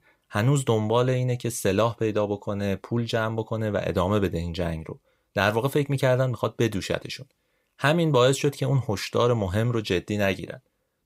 هنوز دنبال اینه که سلاح پیدا بکنه پول جمع بکنه و ادامه بده این جنگ رو در واقع فکر میکردن میخواد بدوشتشون همین باعث شد که اون هشدار مهم رو جدی نگیرن